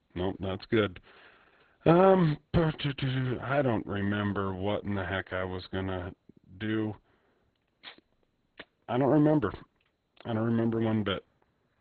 nope, that's good. Um, I don't remember what in the heck I was gonna do. I don't remember, I don't remember one bit.